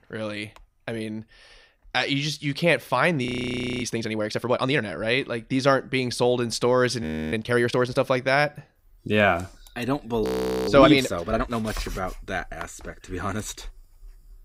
really i mean you just you can't find these things anywhere except for what on the internet right like these aren't being sold in stores and in carrier stores and stuff like that yeah i don't believe so, I mean, so but i don't know much about that aspect to be honest